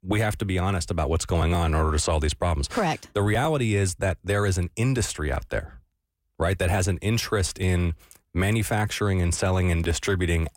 we have to be honest about what's going on in order to solve these problems. Correct. The reality is that there is an industry out there, right, that has an interest in. Manufacturing and selling and distributing